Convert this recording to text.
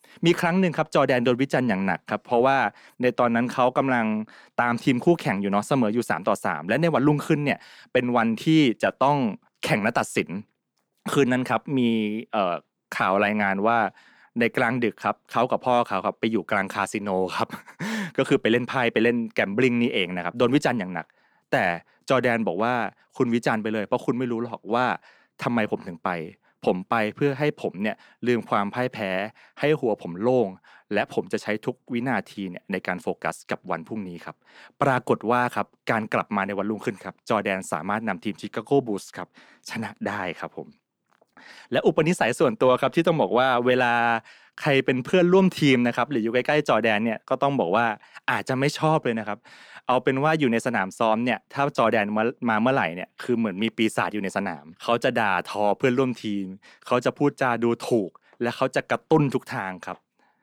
ม ีคร ั to to ้งหนึ่งครับจอแดนโดนวิจาร์อย่างหนักครับเพราะว่าในตอนนั้นเขากําลังตามทีมคู่แข่งอยู่เนาะเสมออยู่3าต่อ3และในวันลุ่งขึ้นเนี่ยเป็นวันที่จะต้องแข่งนัดตัดสินคืนนั้นครับมีข่าวรายงานว่าในกลางดึกครับเขากับพ่อเขาครับไปอยู่กลางคาสิโนครับก็คือไปเล่นไพ่ไปเล่นแกมบลิงนี่เองนะครับโดนวิจารณ์อย่างหนักแต่จอแดนบอกว่าคุณวิจาร์ไปเลยเพราะคุณไม่รู้หรอกว่าทําไมผมถึงไปผมไปเพื่อให้ผมเนี่ยลืมความพ่ายแพ้ให้หัวผมโล่งและผมจะใช้ทุกวินาทีเนี่ยในการโฟกัสกับวันพรุ่งนี้ครับปรากฏว่าครับการกลับมาในวันรุ่งขึ้นครับจอแดนสามารถนำทีมชิคาโกบูสครับชนะได้ครับผมและอุปนิสัยส่วนตัวครับที่ต้องบอกว่าเวลาใครเป็นเพื่อนร่วมทีมนะครับหรืออยู่ใ,ใกล้ๆจอแดน Jordan เนี่ยก็ต้องบอกว่าอาจจะไม่ชอบเลยนะครับเอาเป็นว่าอยู่ในสนามซ้อมเนี่ยถ้าจอแดนมาเมื่อไหร่เนี่ยคือเหมือนมีปีศาจอยู่ในสนามเขาจะด่าทอเพื่อนร่วมทีมเขาจะพูดจาดูถูกและเขาจะกระตุ้นทุกทางครับ